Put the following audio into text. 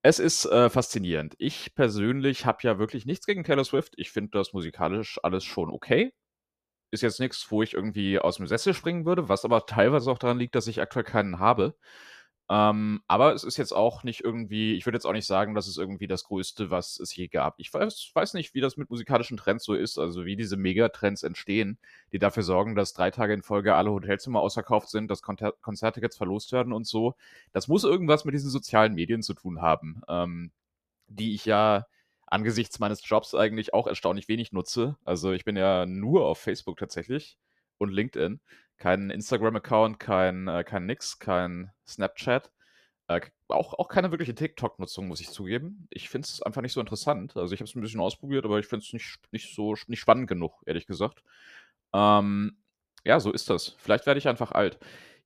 Es ist äh, faszinierend. Ich persönlich habe ja wirklich nichts gegen Taylor Swift. Ich finde das musikalisch alles schon okay. Ist jetzt nichts, wo ich irgendwie aus dem Sessel springen würde, was aber teilweise auch daran liegt, dass ich aktuell keinen habe. Ähm, aber es ist jetzt auch nicht irgendwie, ich würde jetzt auch nicht sagen, dass es irgendwie das Größte, was es je gab. Ich weiß, weiß nicht, wie das mit musikalischen Trends so ist, also wie diese Megatrends entstehen, die dafür sorgen, dass drei Tage in Folge alle Hotelzimmer ausverkauft sind, dass Konzerte jetzt verlost werden und so. Das muss irgendwas mit diesen sozialen Medien zu tun haben, ähm, die ich ja angesichts meines Jobs eigentlich auch erstaunlich wenig nutze. Also ich bin ja nur auf Facebook tatsächlich und LinkedIn. Kein Instagram-Account, kein, kein Nix, kein Snapchat. Äh, auch, auch keine wirkliche TikTok-Nutzung, muss ich zugeben. Ich finde es einfach nicht so interessant. Also ich habe es ein bisschen ausprobiert, aber ich finde es nicht, nicht, so, nicht spannend genug, ehrlich gesagt. Ähm, ja, so ist das. Vielleicht werde ich einfach alt.